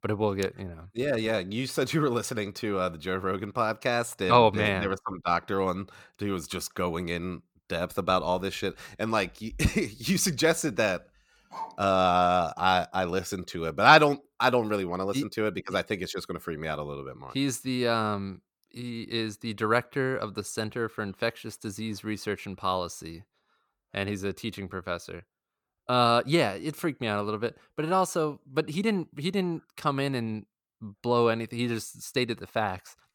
but it will get you know yeah yeah you said you were listening to uh, the joe rogan podcast and, oh man and there was some doctor on who was just going in depth about all this shit and like you, you suggested that uh i i listened to it but i don't I don't really want to listen to it because I think it's just going to freak me out a little bit more. He's the um he is the director of the Center for Infectious Disease Research and Policy and he's a teaching professor. Uh yeah, it freaked me out a little bit, but it also but he didn't he didn't come in and blow anything. He just stated the facts.